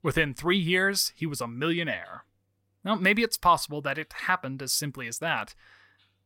within 3 years he was a millionaire now maybe it's possible that it happened as simply as that